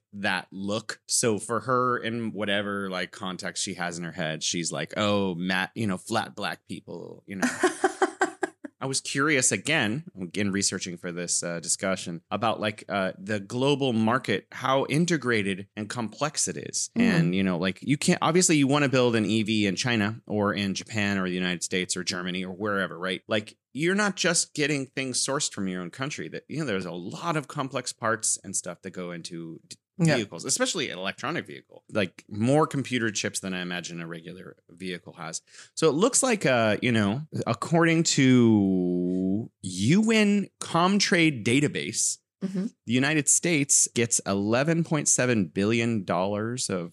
that look. So for her, in whatever like context she has in her head, she's like, oh, Matt, you know, flat black people, you know. i was curious again in researching for this uh, discussion about like uh, the global market how integrated and complex it is mm-hmm. and you know like you can't obviously you want to build an ev in china or in japan or the united states or germany or wherever right like you're not just getting things sourced from your own country that you know there's a lot of complex parts and stuff that go into d- yeah. Vehicles, especially an electronic vehicle, like more computer chips than I imagine a regular vehicle has. So it looks like uh, you know, according to UN Comtrade Database, mm-hmm. the United States gets eleven point seven billion dollars of